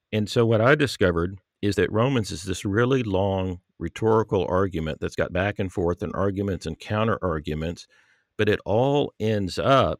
and so what i discovered is that romans is this really long rhetorical argument that's got back and forth and arguments and counter-arguments, but it all ends up